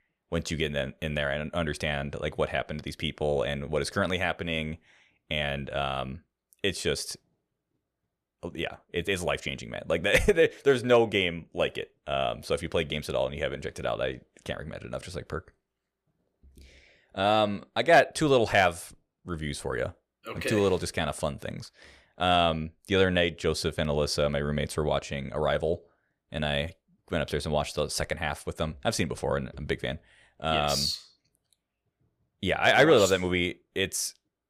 once you get in, the, in there and understand like what happened to these people and what is currently happening, and um, it's just. Yeah, it is life-changing, man. Like, that, there's no game like it. Um, so if you play games at all and you have Injected out, I can't recommend it enough, just like Perk. Um, I got two little have reviews for you. Okay. Like two little just kind of fun things. Um, the other night, Joseph and Alyssa, my roommates, were watching Arrival, and I went upstairs and watched the second half with them. I've seen it before, and I'm a big fan. Um, yes. Yeah, I, I really love that movie. It's,